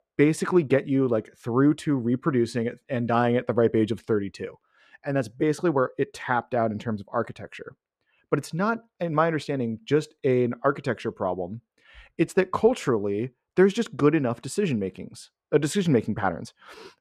basically get you like through to reproducing and dying at the ripe age of 32 and that's basically where it tapped out in terms of architecture but it's not in my understanding just an architecture problem it's that culturally there's just good enough decision makings decision making patterns